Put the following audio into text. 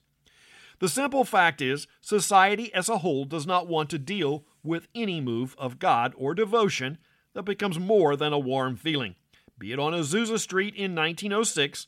The simple fact is, society as a whole does not want to deal with any move of God or devotion that becomes more than a warm feeling. Be it on Azusa Street in 1906